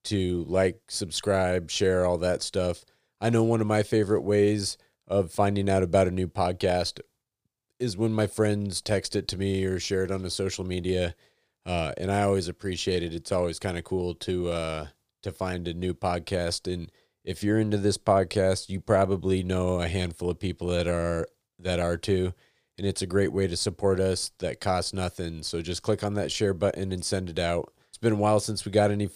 to like, subscribe, share all that stuff. I know one of my favorite ways of finding out about a new podcast is when my friends text it to me or share it on the social media. Uh, and I always appreciate it. It's always kind of cool to uh, to find a new podcast. And if you're into this podcast, you probably know a handful of people that are that are too. And it's a great way to support us that costs nothing. So just click on that share button and send it out. It's been a while since we got any